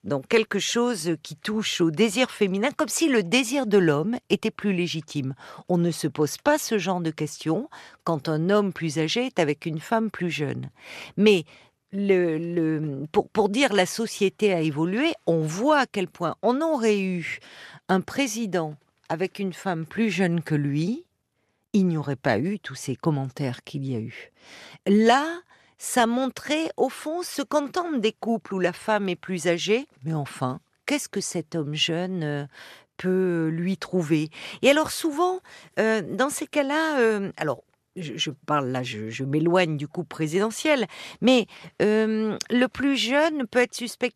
dans quelque chose qui touche au désir féminin, comme si le désir de l'homme était plus légitime. On ne se pose pas ce genre de questions quand un homme plus âgé est avec une femme plus jeune. Mais le, le, pour, pour dire la société a évolué, on voit à quel point on aurait eu un président avec une femme plus jeune que lui il n'y aurait pas eu tous ces commentaires qu'il y a eu. Là, ça montrait au fond ce qu'entendent des couples où la femme est plus âgée. Mais enfin, qu'est-ce que cet homme jeune peut lui trouver Et alors souvent, euh, dans ces cas-là, euh, alors je, je parle là, je, je m'éloigne du coup présidentiel, mais euh, le plus jeune peut être